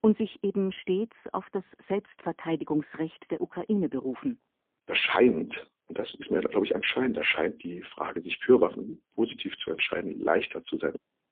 und sich eben stets auf das Selbstverteidigungsrecht der Ukraine berufen. Das scheint, und das ist mir, glaube ich, ein Schein, da scheint die Frage, sich für Waffen positiv zu entscheiden, leichter zu sein.